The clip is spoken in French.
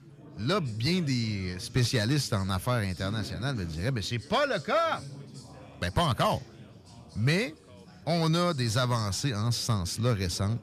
Là, bien des spécialistes en affaires internationales me diraient Mais c'est pas le cas Bien, pas encore. Mais on a des avancées en ce sens-là